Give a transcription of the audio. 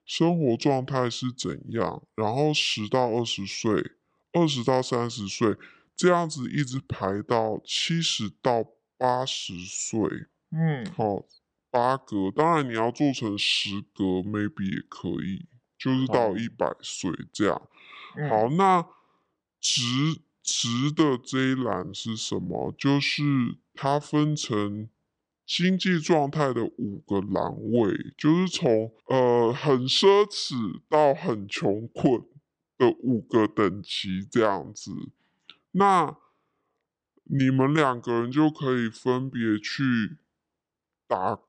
生活状态是怎样，然后十到二十岁，二十到三十岁，这样子一直排到七十到八十岁，嗯，好、哦，八格，当然你要做成十格，maybe 也可以，就是到一百岁这样、嗯，好，那直直的这一栏是什么？就是它分成。经济状态的五个栏位，就是从呃很奢侈到很穷困的五个等级这样子。那你们两个人就可以分别去打